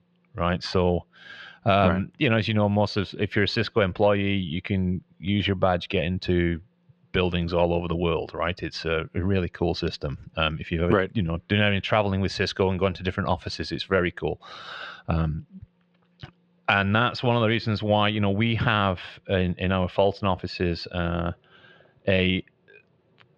right? So, um, right. you know, as you know, most of if you're a Cisco employee, you can use your badge get into Buildings all over the world, right? It's a really cool system. Um, if you're, right. you know, doing any traveling with Cisco and going to different offices, it's very cool. Um, and that's one of the reasons why, you know, we have in, in our Fulton offices